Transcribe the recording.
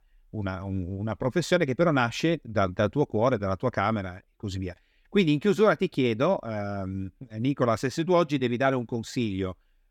una, un, una professione che però nasce dal da tuo cuore, dalla tua camera e così via. Quindi in chiusura ti chiedo, ehm, Nicola: se tu oggi devi dare un consiglio